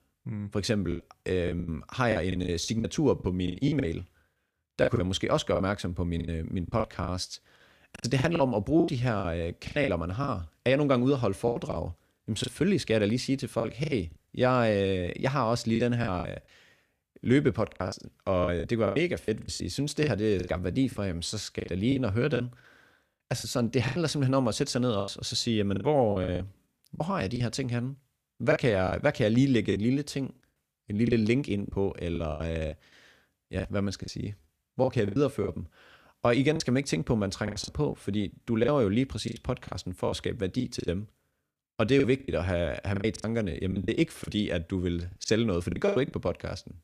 mm. for eksempel, øh, har jeg en øh, signatur på min e-mail, der kunne jeg måske også gøre opmærksom på min, øh, min podcast. Altså, det handler om at bruge de her øh, kanaler, man har. Er jeg nogle gange ude og holde foredrag, jamen selvfølgelig skal jeg da lige sige til folk, hey, jeg, øh, jeg har også lige den her øh, løbepodcast, og det kunne være mega fedt, hvis I synes, det her det skaber værdi for jer, så skal I da lige ind og høre den. Altså sådan, det handler simpelthen om at sætte sig ned også, og så sige, jamen hvor... Øh, hvor har jeg de her ting henne? Hvad kan jeg, hvad kan jeg lige lægge en lille ting, en lille link ind på eller ja, hvad man skal sige? Hvor kan jeg videreføre dem? Og igen skal man ikke tænke på, at man trænger sig på, fordi du laver jo lige præcis podcasten for at skabe værdi til dem. Og det er jo vigtigt at have, have med i tankerne. Jamen det er ikke fordi, at du vil sælge noget, for det gør du ikke på podcasten.